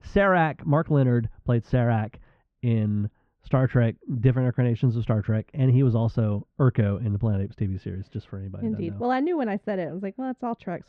Sarac should... Mark Leonard played Sarak in Star Trek different incarnations of Star Trek, and he was also Urko in the Planet of the Apes TV series. Just for anybody, indeed. Know. Well, I knew when I said it, I was like, well, it's all Trek,